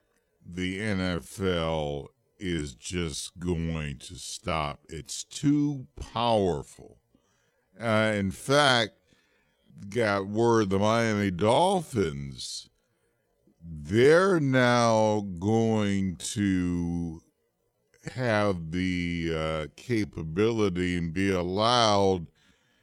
the NFL is just going to stop, it's too powerful. Uh, in fact, got word the Miami Dolphins, they're now going to have the uh, capability and be allowed